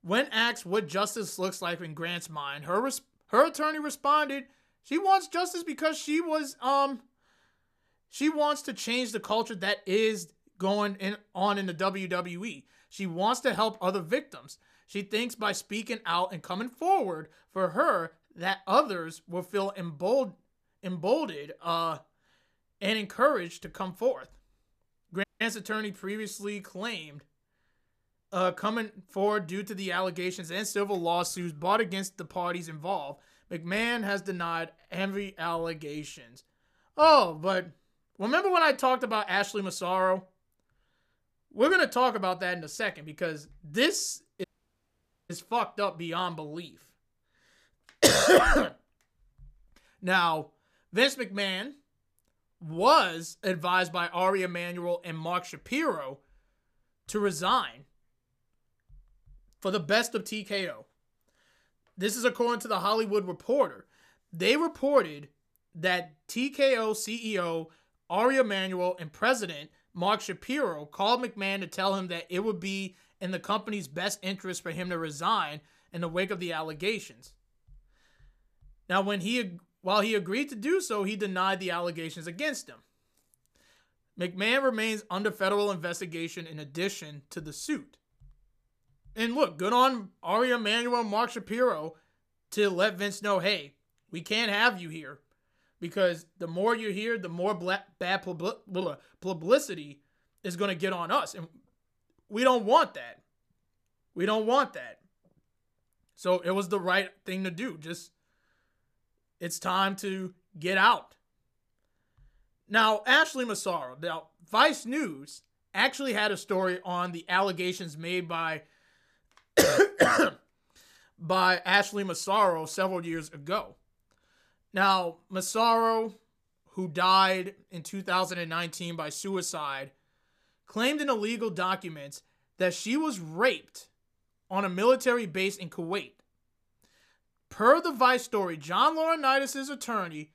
When asked what justice looks like in Grant's mind, her her attorney responded, "She wants justice because she was um, she wants to change the culture that is going in on in the WWE. She wants to help other victims. She thinks by speaking out and coming forward for her." That others will feel embold- emboldened uh, and encouraged to come forth. Grant's attorney previously claimed uh, coming forward due to the allegations and civil lawsuits brought against the parties involved. McMahon has denied every allegations. Oh, but remember when I talked about Ashley Massaro? We're gonna talk about that in a second because this is fucked up beyond belief. Now, Vince McMahon was advised by Ari Emanuel and Mark Shapiro to resign for the best of TKO. This is according to the Hollywood Reporter. They reported that TKO CEO Ari Emanuel and president Mark Shapiro called McMahon to tell him that it would be in the company's best interest for him to resign in the wake of the allegations. Now, when he. While he agreed to do so, he denied the allegations against him. McMahon remains under federal investigation in addition to the suit. And look, good on Ari Emanuel, Mark Shapiro, to let Vince know hey, we can't have you here because the more you're here, the more black, bad publicity is going to get on us. And we don't want that. We don't want that. So it was the right thing to do. Just. It's time to get out. Now, Ashley Massaro. Now, Vice News actually had a story on the allegations made by, by Ashley Massaro several years ago. Now, Massaro, who died in 2019 by suicide, claimed in illegal documents that she was raped on a military base in Kuwait. Per the vice story, John Laurinaitis's attorney